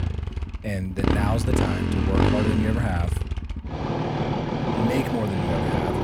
and that now's the time to work harder than you ever have, make more than you ever have,